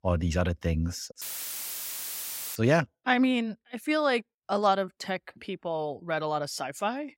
all these other things. So, yeah. I mean, I feel like. A lot of tech people read a lot of sci fi